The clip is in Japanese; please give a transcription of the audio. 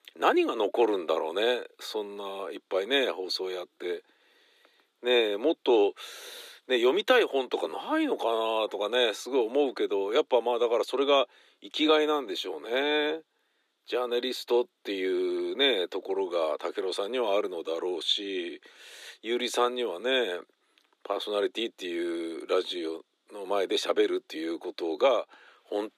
何が残るんだろうねそんないっぱいね放送やって。ね、えもっと、ね、読みたい本とかないのかなとかねすごい思うけどやっぱまあだからそれが生きがいなんでしょうね。ジャーナリストっていうねところが武郎さんにはあるのだろうしゆうりさんにはね「パーソナリティっていうラジオの前でしゃべるっていうことが本